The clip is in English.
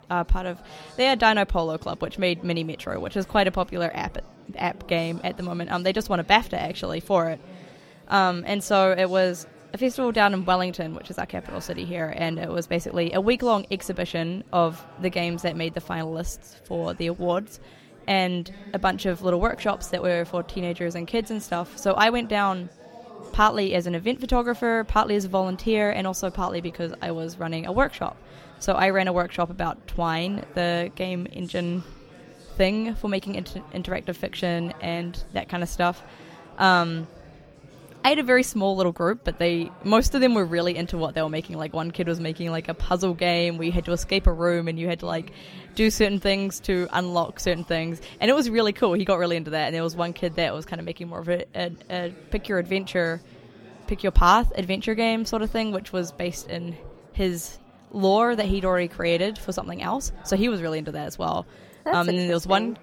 are part of. They are Dino Polo Club, which made Mini Metro, which is quite a popular app app game at the moment. Um, they just won a BAFTA actually for it, um, and so it was a festival down in Wellington which is our capital city here and it was basically a week-long exhibition of the games that made the finalists for the awards and a bunch of little workshops that were for teenagers and kids and stuff so i went down partly as an event photographer partly as a volunteer and also partly because i was running a workshop so i ran a workshop about twine the game engine thing for making inter- interactive fiction and that kind of stuff um I had a very small little group but they most of them were really into what they were making like one kid was making like a puzzle game where you had to escape a room and you had to like do certain things to unlock certain things and it was really cool he got really into that and there was one kid that was kind of making more of a, a, a pick your adventure pick your path adventure game sort of thing which was based in his lore that he'd already created for something else so he was really into that as well That's um and then there was one